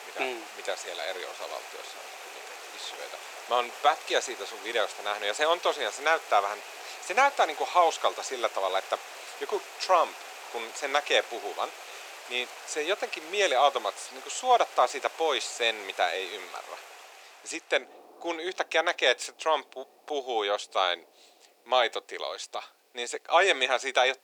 mitä, mm. mitä siellä eri osavaltioissa on niin kuin niitä isyöitä. Mä oon pätkiä siitä sun videosta nähnyt ja se on tosiaan, se näyttää vähän, se näyttää niin kuin hauskalta sillä tavalla, että joku Trump, kun se näkee puhuvan, niin se jotenkin mieli automaattisesti niin suodattaa siitä pois sen, mitä ei ymmärrä. Ja sitten kun yhtäkkiä näkee, että se Trump puhuu jostain maitotiloista, niin se aiemminhan siitä ei ole